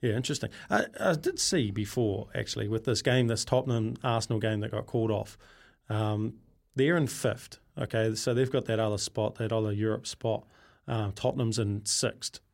yeah, interesting. I, I did see before actually with this game, this Tottenham Arsenal game that got called off. Um, they're in fifth, okay, so they've got that other spot, that other Europe spot. Uh, Tottenham's in sixth,